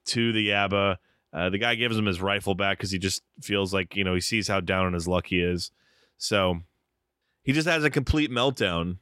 to the ABBA. Uh, the guy gives him his rifle back because he just feels like, you know, he sees how down on his luck he is. So he just has a complete meltdown.